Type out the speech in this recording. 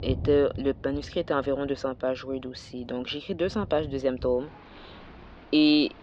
était le manuscrit était environ 200 pages oui aussi, donc j'ai écrit 200 pages deuxième tome, et